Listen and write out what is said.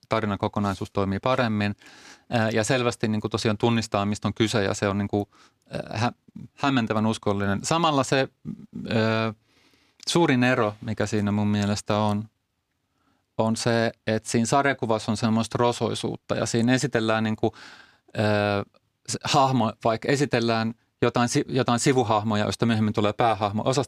tarinakokonaisuus toimii paremmin ja selvästi niin kuin tosiaan tunnistaa, mistä on kyse ja se on niin hämmentävän uskollinen. Samalla se... Suurin ero, mikä siinä mun mielestä on, on se, että siinä sarjakuvassa on semmoista rosoisuutta ja siinä esitellään niin kuin, äh, hahmo, vaikka esitellään. Jotain, si- jotain sivuhahmoja, joista myöhemmin tulee päähahmo.